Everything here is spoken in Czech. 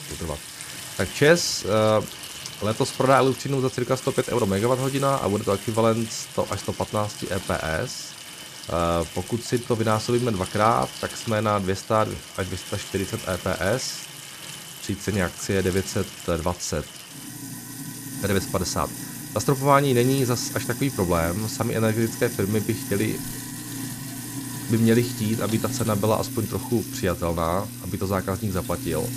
utrvat. Tak Čes, uh, letos prodá elektřinu za cirka 105 euro megawatt a bude to ekvivalent 100 až 115 EPS. Pokud si to vynásobíme dvakrát, tak jsme na 200, 240 EPS při ceně akcie 920 950. Zastropování není zas až takový problém. Sami energetické firmy by chtěli by měli chtít, aby ta cena byla aspoň trochu přijatelná, aby to zákazník zaplatil.